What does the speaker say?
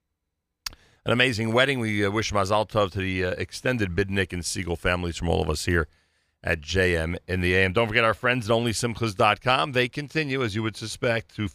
an amazing wedding we uh, wish Mazal tov to the uh, extended Bidnik and Siegel families from all of us here at JM in the AM. Don't forget our friends at com. They continue, as you would suspect, to